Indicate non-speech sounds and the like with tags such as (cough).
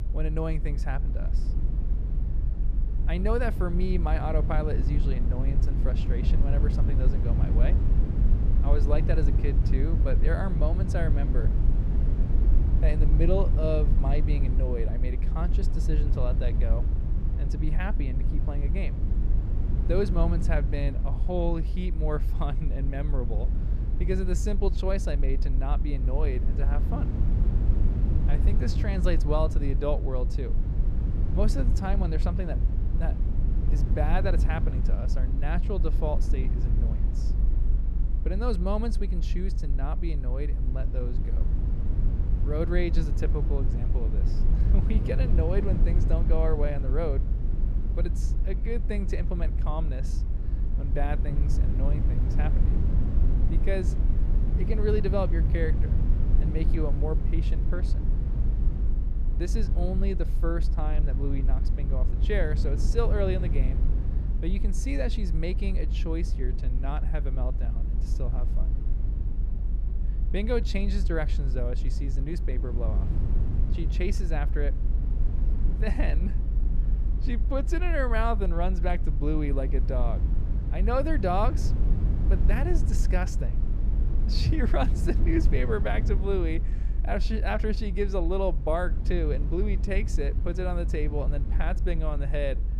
when annoying things happen to us. I know that for me, my autopilot is usually annoyance and frustration whenever something doesn't go my way. I was like that as a kid too, but there are moments I remember that in the middle of my being annoyed, I made a conscious decision to let that go and to be happy and to keep playing a game. Those moments have been a whole heap more fun and memorable because of the simple choice I made to not be annoyed and to have fun. I think this translates well to the adult world too. Most of the time, when there's something that that is bad that it's happening to us, our natural default state is annoyance. But in those moments, we can choose to not be annoyed and let those go. Road rage is a typical example of this. (laughs) we get annoyed when things don't go our way on the road, but it's a good thing to implement calmness when bad things and annoying things happen to you because it can really develop your character and make you a more patient person. This is only the first time that Bluey knocks Bingo off the chair, so it's still early in the game. But you can see that she's making a choice here to not have a meltdown and to still have fun. Bingo changes directions, though, as she sees the newspaper blow off. She chases after it. Then she puts it in her mouth and runs back to Bluey like a dog. I know they're dogs, but that is disgusting. She runs the newspaper back to Bluey after after she gives a little bark too, and Bluey takes it, puts it on the table, and then pats bingo on the head